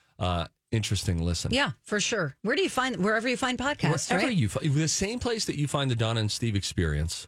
uh, Interesting listen. Yeah, for sure. Where do you find, wherever you find podcasts, wherever right? you find, the same place that you find the Donna and Steve experience.